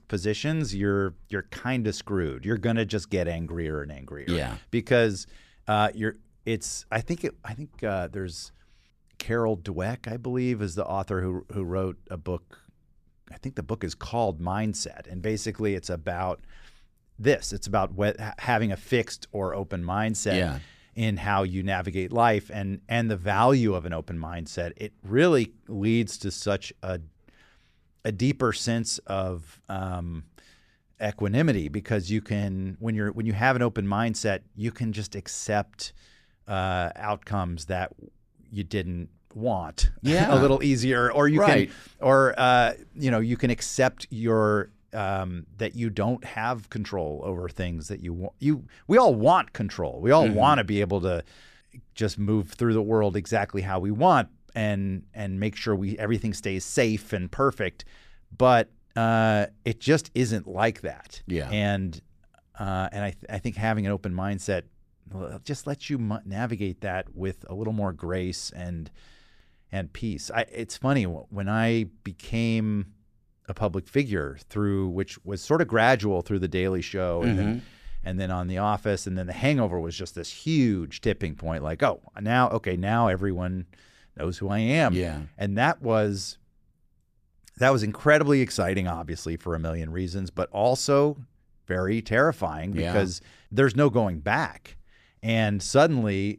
positions, you're you're kind of screwed. You're gonna just get angrier and angrier. Yeah. Because uh, you're it's I think it, I think uh, there's Carol Dweck I believe is the author who who wrote a book. I think the book is called Mindset, and basically it's about this. It's about what, having a fixed or open mindset. Yeah. In how you navigate life, and and the value of an open mindset, it really leads to such a a deeper sense of um, equanimity because you can, when you're when you have an open mindset, you can just accept uh, outcomes that you didn't want yeah. a little easier, or you right. can, or uh, you know, you can accept your. Um, that you don't have control over things that you want you we all want control. We all mm-hmm. want to be able to just move through the world exactly how we want and and make sure we everything stays safe and perfect. but uh, it just isn't like that. yeah and uh, and I, th- I think having an open mindset just lets you m- navigate that with a little more grace and and peace. I, it's funny when I became, a public figure through which was sort of gradual through the Daily Show mm-hmm. and, then, and then on the Office and then The Hangover was just this huge tipping point like oh now okay now everyone knows who I am yeah and that was that was incredibly exciting obviously for a million reasons but also very terrifying because yeah. there's no going back and suddenly